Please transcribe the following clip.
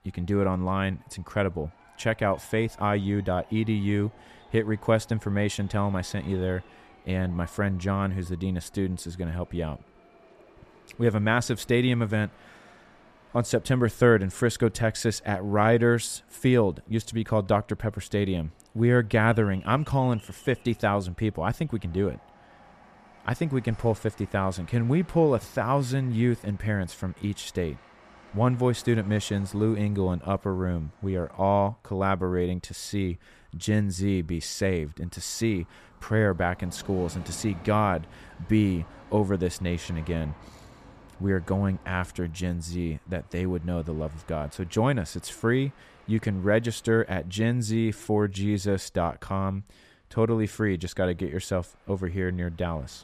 You can do it online. It's incredible. Check out faithiu.edu. Hit request information. Tell them I sent you there. And my friend John, who's the Dean of Students, is going to help you out. We have a massive stadium event. On September third in Frisco, Texas, at Riders Field (used to be called Dr. Pepper Stadium), we are gathering. I'm calling for fifty thousand people. I think we can do it. I think we can pull fifty thousand. Can we pull a thousand youth and parents from each state? One Voice Student Missions, Lou Engel, and Upper Room. We are all collaborating to see Gen Z be saved and to see prayer back in schools and to see God be over this nation again. We are going after Gen Z, that they would know the love of God. So join us. It's free. You can register at Gen dot Jesus.com. Totally free. Just got to get yourself over here near Dallas.